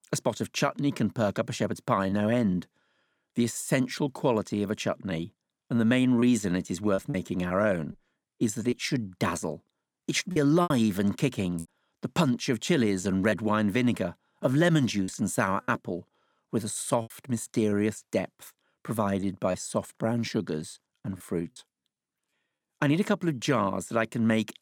a spot of chutney can perk up a shepherd's pie no end the essential quality of a chutney and the main reason it is worth making our own is that it should dazzle it should be alive and kicking the punch of chilies and red wine vinegar of lemon juice and sour apple with a soft mysterious depth provided by soft brown sugars and fruit. I need a couple of jars that I can make